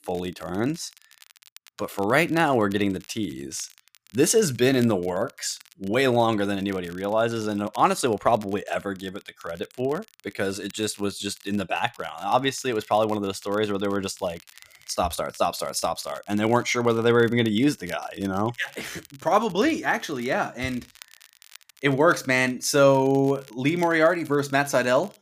fully turns, but for right now, we're getting the tease. This has been in the works way longer than anybody realizes, and honestly, will probably ever give it the credit for because it just was just in the background. Obviously, it was probably one of those stories where they were just like. Stop. Start. Stop. Start. Stop. Start. And they weren't sure whether they were even going to use the guy. You know, yeah, probably actually, yeah. And it works, man. So Lee Moriarty versus Matt Seidel